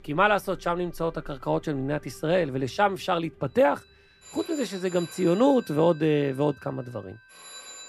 כי מה לעשות, שם נמצאות הקרקעות של מדינת ישראל, ולשם אפשר להתפתח, חוץ מזה שזה גם ציונות ועוד, ועוד כמה דברים.